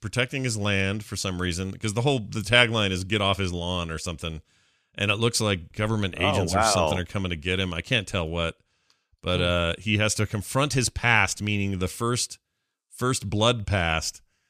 protecting his land for some reason because the whole the tagline is get off his lawn or something. And it looks like government agents oh, wow. or something are coming to get him. I can't tell what. But uh he has to confront his past meaning the first first blood past.